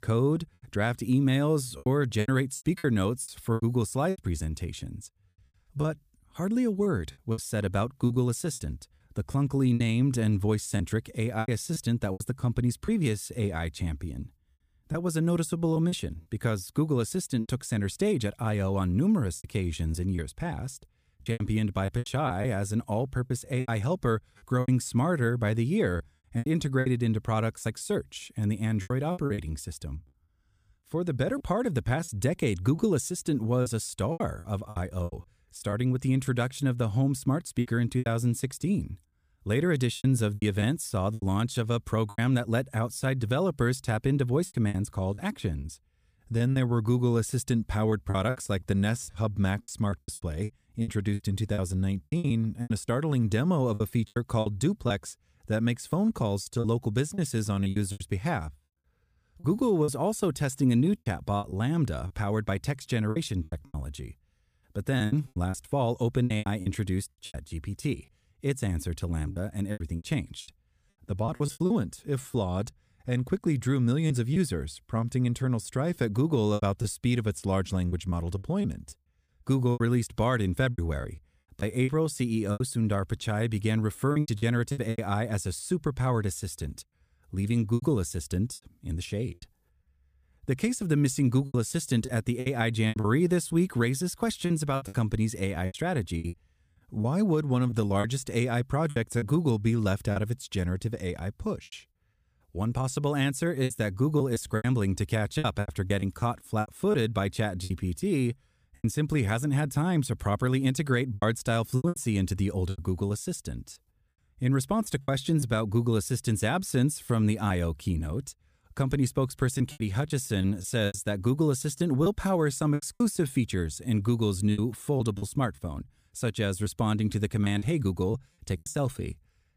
code, draft emails, or generate speaker notes for Google Slides presentations. But hardly a word was said about Google Assistant, the clunkily named and voice centric AI assistant that was the company's previous AI champion. That was a noticeable omission because Google Assistant took center stage at I.O. on numerous occasions in years past. Championed by Pachai as an all purpose AI helper, growing smarter by the year, and integrated into products like Search and the Android operating system. For the better part of the past decade, Google Assistant was a star of I.O., starting with the introduction of the Home Smart Speaker in 2016. Later editions of the event saw the launch of a program that let outside developers tap into voice commands called Actions. Then there were Google Assistant powered products like the Nest Hub Max smart display, introduced in 2019, and a startling demo of a feature called Duplex that makes phone calls to local businesses on a user's behalf. Google was also testing a new chatbot, Lambda, powered by text generation technology. But then, last fall, OpenAI introduced ChatGPT. It's answer to Lambda and everything changed. The bot was fluent, if flawed and quickly drew millions of users prompting internal strife at Google about the speed of its large language model deployment Google released Bard in February by April CEO Sundar Pichai began referring to generative AI as a superpowered assistant leaving Google Assistant in the shade The case of the missing Google Assistant at the AI Jamboree this week raises questions about the company's AI strategy why would one of the largest AI projects at Google be left out of its generative AI push one possible answer is that Google is scrambling to catch up after getting caught flat footed by ChatGPT and simply hasn't had time to properly integrate Bard style fluency into the older Google Assistant. In response to questions about Google Assistant's absence from the I.O. keynote, company spokesperson Katie Hutchison says that Google Assistant will power some exclusive features in Google's new foldable smartphone, such as responding to the command Hey Google, take a selfie.